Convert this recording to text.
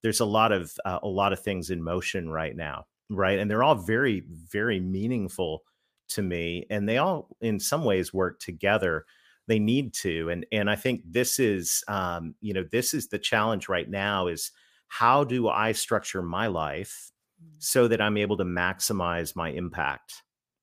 there's a lot of uh, a lot of things in motion right now right and they're all very very meaningful to me and they all in some ways work together they need to and, and i think this is um, you know this is the challenge right now is how do i structure my life mm-hmm. so that i'm able to maximize my impact